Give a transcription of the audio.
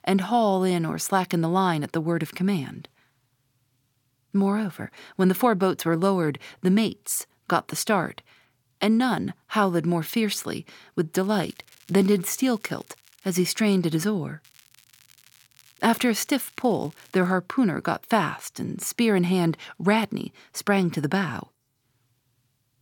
and haul in or slacken the line at the word of command. Moreover, when the four boats were lowered, the mates got the start, and none howled more fiercely with delight than did Steelkilt as he strained at his oar. After a stiff pull, their harpooner got fast, and spear in hand, Radney sprang to the bow.